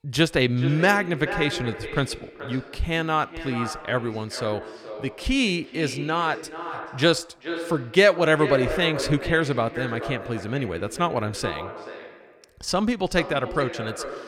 just a magnification of this principle you cannot please everyone so the key is not just forget what everybody thinks who cares about them i can't please them anyway that's not what i'm saying some people take that approach and it's